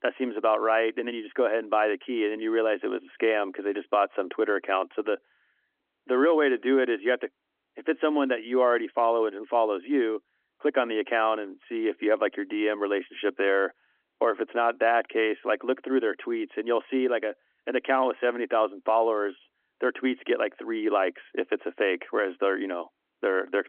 seems about right. And then you just go ahead and buy the key and then you realize it was a scam because they just bought some Twitter account. So the the real way to do it is you have to, if it's someone that you already follow and who follows you, click on the account and see if you have like your DM relationship there. Or if it's not that case, like look through their tweets and you'll see like a an account with 70,000 followers, their tweets get like three likes if it's a fake, whereas they're, you know, their, their